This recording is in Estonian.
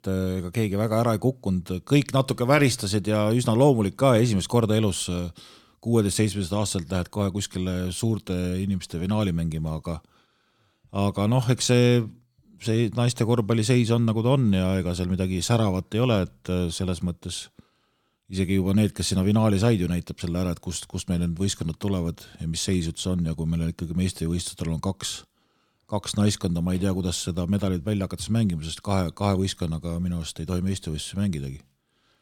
ega keegi väga ära ei kukkunud , kõik natuke väristasid ja üsna loomulik ka , esimest korda elus , kuueteist-seitsmest aastaselt lähed kohe kuskile suurte inimeste finaali mängima , aga aga noh , eks see , see naiste korvpalliseis on , nagu ta on ja ega seal midagi säravat ei ole , et selles mõttes isegi juba need , kes sinna finaali said , ju näitab selle ära , et kust , kust meil need võistkondad tulevad ja mis seis üldse on ja kui meil on ikkagi meistrivõistlused olema kaks kaks naiskonda , ma ei tea , kuidas seda medalit välja hakates mängima , sest kahe , kahe võistkonnaga minu arust ei tohi meistrivõistluses mängidagi